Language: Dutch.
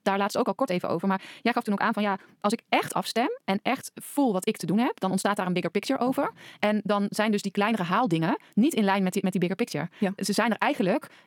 daar laatst ook al kort even over. Maar jij gaf toen ook aan: van ja, als ik echt afstem en echt voel wat ik te doen heb, dan ontstaat daar een bigger picture over. Oh. En dan zijn dus die kleinere haaldingen niet in lijn met die, met die bigger picture. Yeah. Ze zijn er eigenlijk.